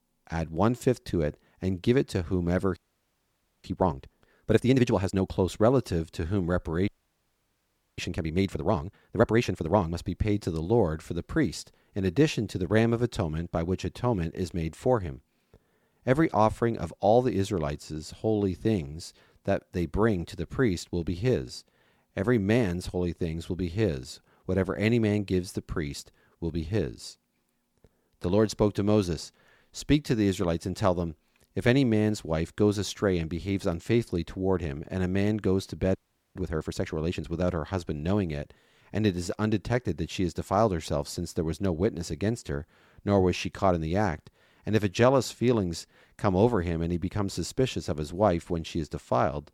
add one fifth to it, and give it to whomever he wronged. But if the individual has no close relative to whom reparation can be made for the wrong, the reparation for the wrong must be paid to the Lord for the priest, in addition to the ram of atonement by which atonement is made for him. Every offering of all the Israelites' holy things that they bring to the priest will be his. Every man's holy things will be his. Whatever any man gives the priest will be his. The Lord spoke to Moses, Speak to the Israelites and tell them, If any man's wife goes astray and behaves unfaithfully toward him, and a man goes to bed with her for sexual relations without her husband knowing it, and it is undetected that she has defiled herself since there was no witness against her, nor was she caught in the act, and if a jealous feelings come over him and he becomes suspicious of his wife when she is defiled,